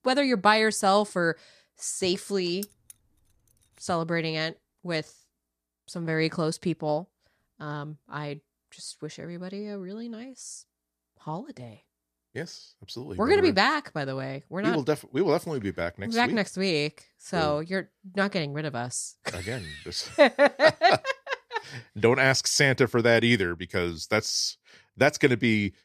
whether you're by yourself or safely celebrating it with some very close people, um, I just wish everybody a really nice holiday. Yes, absolutely. We're whatever. gonna be back, by the way. We're we will not. Def- we will definitely be back next be back week. Back next week. So really? you're not getting rid of us again. Don't ask Santa for that either, because that's. That's going to be